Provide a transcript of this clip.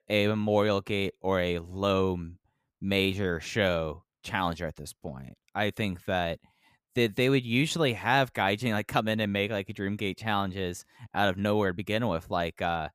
a Memorial Gate or a low major show challenger at this point. I think that that they would usually have gaijin, like come in and make like a Dream Gate challenges out of nowhere to begin with, like uh,